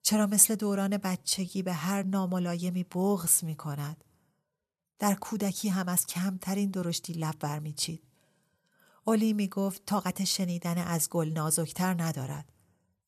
چرا مثل دوران بچگی به هر ناملایمی بغض می کند در کودکی هم از کمترین درشتی لب برمیچید؟ می چید اولی می گفت طاقت شنیدن از گل نازکتر ندارد